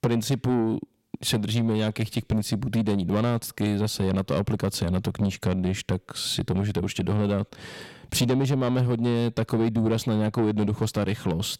principu se držíme nějakých těch principů týdenní dvanáctky, zase je na to aplikace, je na to knížka, když tak si to můžete určitě dohledat. Přijde mi, že máme hodně takový důraz na nějakou jednoduchost a